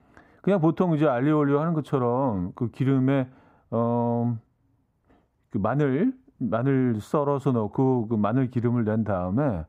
그냥 보통 이제 알리오 올리오 하는 것처럼 그 기름에 어그 마늘 마늘 썰어서 넣고 그 마늘 기름을 낸 다음에